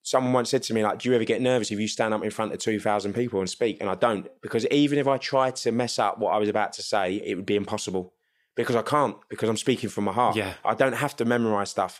someone once said to me like do you ever get nervous if you stand up in front of 2,000 people and speak and i don't because even if i tried to mess up what i was about to say it would be impossible because i can't because i'm speaking from my heart yeah i don't have to memorize stuff